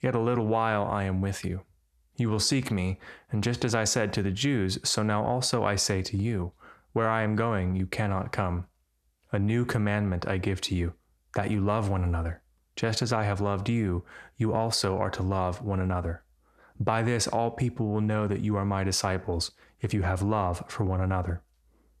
yet a little while I am with you. You will seek me, and just as I said to the Jews, so now also I say to you, where I am going, you cannot come. A new commandment I give to you, that you love one another. Just as I have loved you, you also are to love one another. By this all people will know that you are my disciples, if you have love for one another.